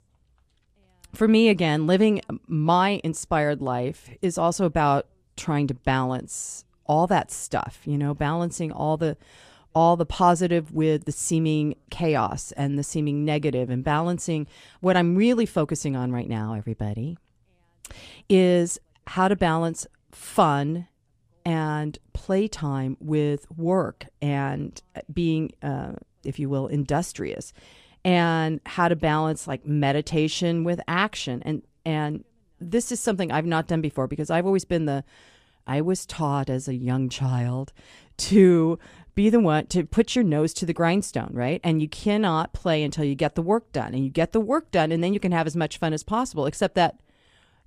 for me, again, living my inspired life is also about trying to balance. All that stuff, you know, balancing all the, all the positive with the seeming chaos and the seeming negative, and balancing what I'm really focusing on right now, everybody, is how to balance fun and playtime with work and being, uh, if you will, industrious, and how to balance like meditation with action, and and this is something I've not done before because I've always been the I was taught as a young child to be the one to put your nose to the grindstone, right? And you cannot play until you get the work done. And you get the work done, and then you can have as much fun as possible. Except that